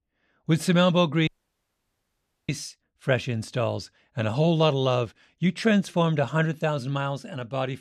With some elbow grease, fresh installs, and a whole lot of love, you transformed a 100,000 miles and a body